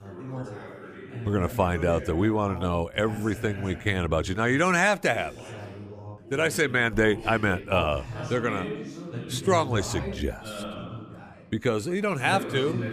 coming. We're going to find out that we want to know everything we can about you. Now, you don't have to have it. Did I say mandate? I meant uh, they're going to strongly suggest because you don't have to.